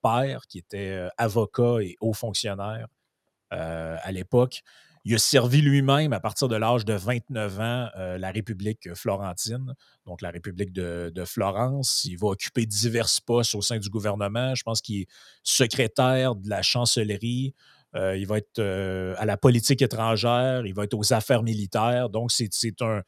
père, qui était avocat et haut fonctionnaire euh, à l'époque. Il a servi lui-même, à partir de l'âge de 29 ans, euh, la République florentine, donc la République de, de Florence. Il va occuper diverses postes au sein du gouvernement. Je pense qu'il est secrétaire de la chancellerie, euh, il va être euh, à la politique étrangère, il va être aux affaires militaires. Donc, c'est, c'est, un,